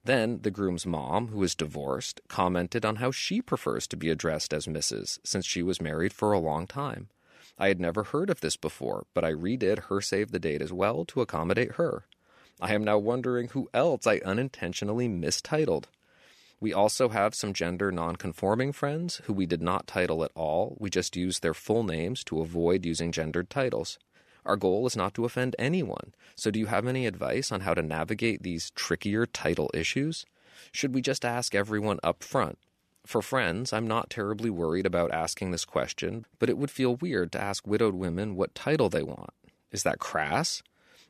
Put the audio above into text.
Then, the groom's mom, who is divorced, commented on how she prefers to be addressed as Mrs. since she was married for a long time. I had never heard of this before, but I redid her save the date as well to accommodate her. I am now wondering who else I unintentionally mistitled. We also have some gender nonconforming friends who we did not title at all. We just used their full names to avoid using gendered titles. Our goal is not to offend anyone. So do you have any advice on how to navigate these trickier title issues? Should we just ask everyone up front? For friends, I'm not terribly worried about asking this question, but it would feel weird to ask widowed women what title they want. Is that crass?